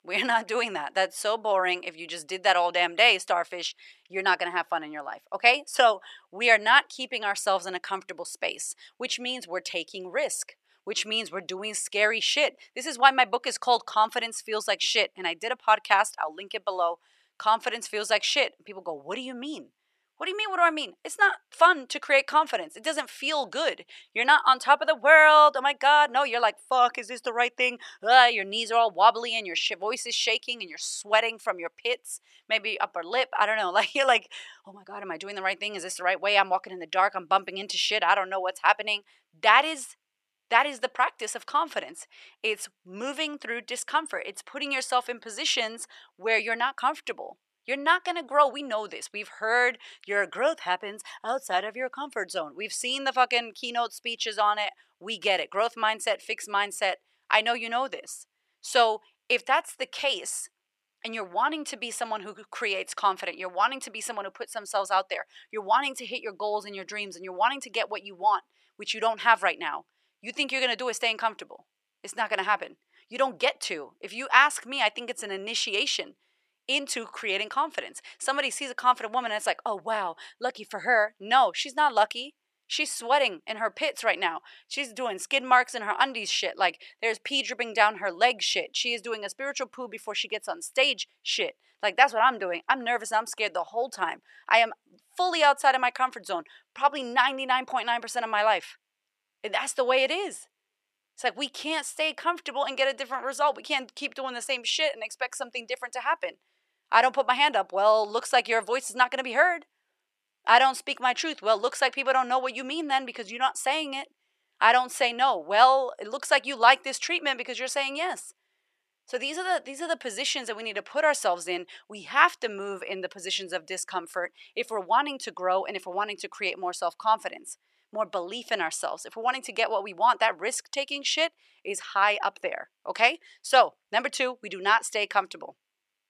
We're not doing that. That's so boring. If you just did that all damn day, starfish, you're not going to have fun in your life. Okay? So, we are not keeping ourselves in a comfortable space, which means we're taking risk. Which means we're doing scary shit. This is why my book is called Confidence Feels Like Shit. And I did a podcast. I'll link it below. Confidence Feels Like Shit. People go, What do you mean? What do you mean? What do I mean? It's not fun to create confidence. It doesn't feel good. You're not on top of the world. Oh my God. No, you're like, Fuck, is this the right thing? Ugh, your knees are all wobbly and your shit voice is shaking and you're sweating from your pits, maybe upper lip. I don't know. Like, you're like, Oh my God, am I doing the right thing? Is this the right way? I'm walking in the dark. I'm bumping into shit. I don't know what's happening. That is. That is the practice of confidence. It's moving through discomfort. It's putting yourself in positions where you're not comfortable. You're not going to grow. We know this. We've heard your growth happens outside of your comfort zone. We've seen the fucking keynote speeches on it. We get it growth mindset, fixed mindset. I know you know this. So, if that's the case, and you're wanting to be someone who creates confidence, you're wanting to be someone who puts themselves out there, you're wanting to hit your goals and your dreams, and you're wanting to get what you want, which you don't have right now. You think you're going to do is staying comfortable? It's not going to happen. You don't get to. If you ask me, I think it's an initiation into creating confidence. Somebody sees a confident woman and it's like, oh wow, lucky for her. No, she's not lucky. She's sweating in her pits right now. She's doing skin marks in her undies. Shit, like there's pee dripping down her leg. Shit, she is doing a spiritual poo before she gets on stage. Shit, like that's what I'm doing. I'm nervous. And I'm scared the whole time. I am fully outside of my comfort zone. Probably 99.9 percent of my life. And that's the way it is. It's like we can't stay comfortable and get a different result. We can't keep doing the same shit and expect something different to happen. I don't put my hand up. Well, looks like your voice is not going to be heard. I don't speak my truth. Well, looks like people don't know what you mean then because you're not saying it. I don't say no. Well, it looks like you like this treatment because you're saying yes. So these are the these are the positions that we need to put ourselves in. We have to move in the positions of discomfort if we're wanting to grow and if we're wanting to create more self-confidence. More belief in ourselves. If we're wanting to get what we want, that risk taking shit is high up there. Okay? So, number two, we do not stay comfortable.